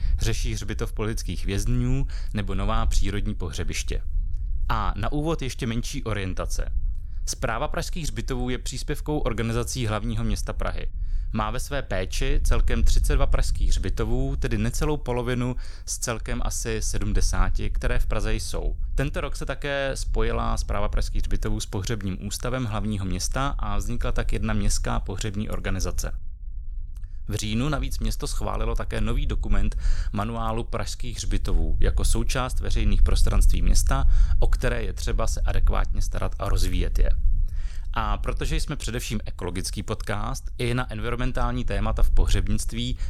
řeší hřbitov politických vězňů nebo nová přírodní pohřebiště. A na úvod ještě menší orientace. Zpráva pražských zbytovů je příspěvkou organizací hlavního města Prahy. Má ve své péči celkem 32 pražských hřbitovů, tedy necelou polovinu s celkem asi 70, které v Praze jsou. Tento rok se také spojila zpráva pražských hřbitovů s pohřebním ústavem hlavního města a vznikla tak jedna městská pohřební organizace. V říjnu navíc město schválilo také nový dokument manuálu pražských hřbitovů jako součást veřejných prostranství města, o které je třeba se adekvátně starat a rozvíjet je. A protože jsme především ekologický podcast, i na environmentální témata v pohřebnictví